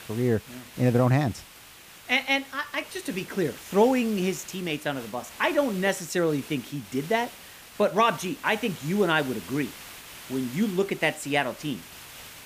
career yeah. into their own hands. And, and I, I, just to be clear, throwing his teammates under the bus—I don't necessarily think he did that. But Rob G, I think you and I would agree. When you look at that Seattle team,